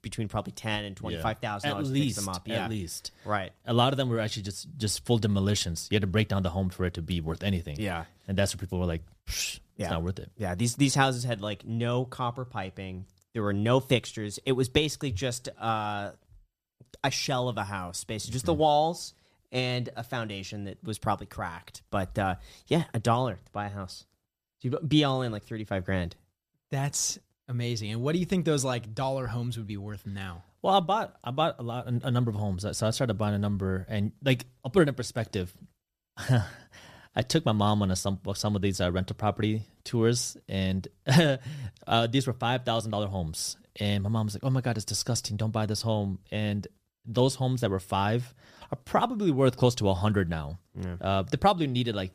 between probably ten and twenty five yeah. thousand dollars to fix them up. Yeah. at least right. A lot of them were actually just just full demolitions. You had to break down the home for it to be worth anything. Yeah, and that's where people were like, "It's yeah. not worth it." Yeah, these these houses had like no copper piping. There were no fixtures. It was basically just. Uh, a shell of a house, basically just mm-hmm. the walls and a foundation that was probably cracked. But uh, yeah, a dollar to buy a house. Dude, be all in like thirty-five grand. That's amazing. And what do you think those like dollar homes would be worth now? Well, I bought I bought a lot a number of homes, so I started buying a number. And like, I'll put it in perspective. I took my mom on some some of these uh, rental property tours, and uh, these were five thousand dollar homes. And my mom was like, "Oh my god, it's disgusting! Don't buy this home." And those homes that were five are probably worth close to a hundred now yeah. uh, they probably needed like